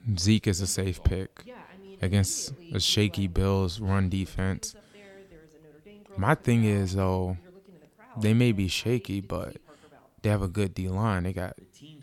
Zeke is a safe pick against a shaky Bills run defense. My thing is, though, they may be shaky, but they have a good D line. They got